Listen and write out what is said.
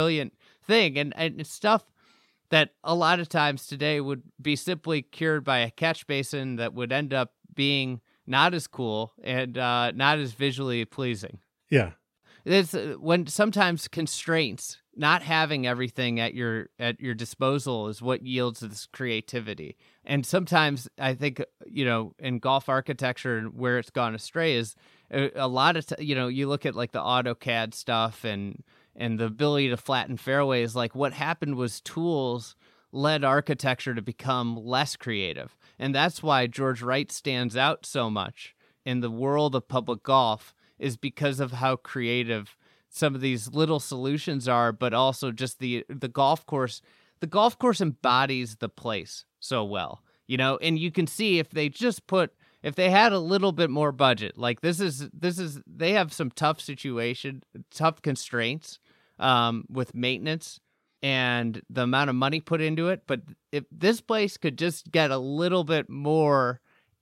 thing, and and it's stuff that a lot of times today would be simply cured by a catch basin that would end up being not as cool and uh, not as visually pleasing. Yeah, It's uh, when sometimes constraints not having everything at your at your disposal is what yields this creativity and sometimes i think you know in golf architecture and where it's gone astray is a lot of you know you look at like the autocad stuff and and the ability to flatten fairways like what happened was tools led architecture to become less creative and that's why george wright stands out so much in the world of public golf is because of how creative some of these little solutions are but also just the the golf course the golf course embodies the place so well you know and you can see if they just put if they had a little bit more budget like this is this is they have some tough situation tough constraints um, with maintenance and the amount of money put into it but if this place could just get a little bit more